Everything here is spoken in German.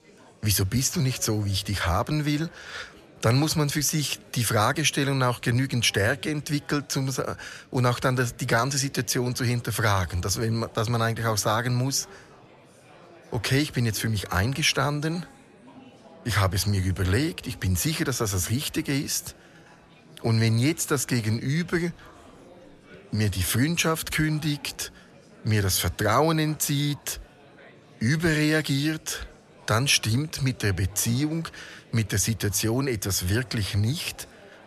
Wieso bist du nicht so, wie ich dich haben will? dann muss man für sich die Fragestellung auch genügend Stärke entwickeln und auch dann die ganze Situation zu hinterfragen, dass man eigentlich auch sagen muss, okay, ich bin jetzt für mich eingestanden, ich habe es mir überlegt, ich bin sicher, dass das das Richtige ist, und wenn jetzt das Gegenüber mir die Freundschaft kündigt, mir das Vertrauen entzieht, überreagiert, dann stimmt mit der Beziehung, mit der Situation etwas wirklich nicht